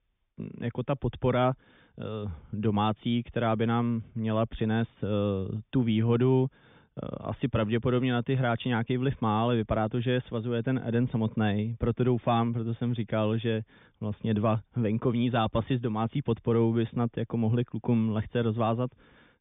jako ta podpora domácí, která by nám měla přinést tu výhodu, asi pravděpodobně na ty hráči nějaký vliv má, ale vypadá to, že svazuje ten Eden samotný. Proto doufám, proto jsem říkal, že vlastně dva venkovní zápasy s domácí podporou by snad jako mohli klukům lehce rozvázat